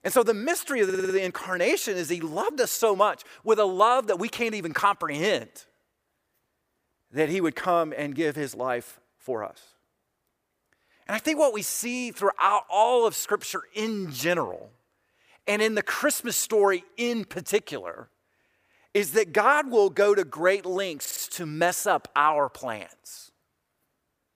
and so the mystery of the incarnation is he loved us so much with a love that we can't even comprehend that he would come and give his life for us and i think what we see throughout all of scripture in general and in the christmas story in particular is that god will go to great lengths to mess up our plans